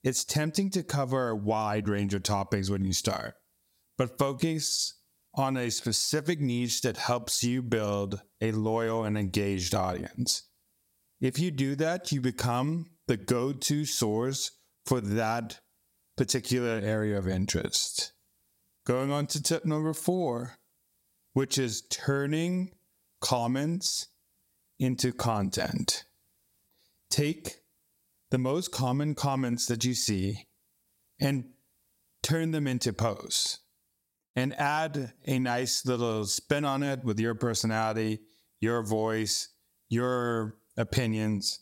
It's tempting to cover a wide range of topics when you start. But focus on a specific niche that helps you build a loyal and engaged audience. If you do that, you become the go to source for that particular area of interest. Going on to tip number four, which is turning comments into content. Take the most common comments that you see and turn them into posts and add a nice little spin on it with your personality your voice your opinions